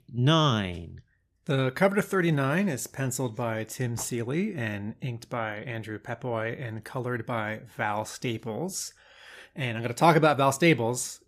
The cover to thirty-nine is penciled by Tim Seeley and inked by Andrew Pepoy and colored by Val Staples. And I'm going to talk about Val Staples